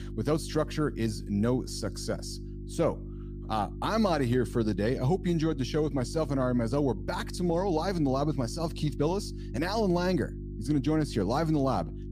without structure, is no success. So. Uh, I'm out of here for the day. I hope you enjoyed the show with myself and RMSO. We're back tomorrow, live in the lab with myself, Keith Billis, and Alan Langer. He's going to join us here, live in the lab,